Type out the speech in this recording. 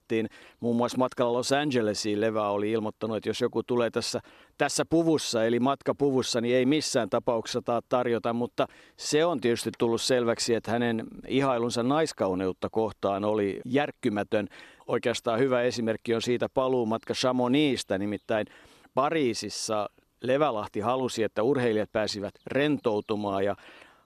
Muun muassa matkalla Los Angelesiin levää oli ilmoittanut, että jos joku tulee tässä, tässä puvussa, eli matkapuvussa, niin ei missään tapauksessa taa tarjota. Mutta se on tietysti tullut selväksi, että hänen ihailunsa naiskauneutta kohti oli järkkymätön. Oikeastaan hyvä esimerkki on siitä paluumatka Chamoniista, nimittäin Pariisissa Levälahti halusi, että urheilijat pääsivät rentoutumaan ja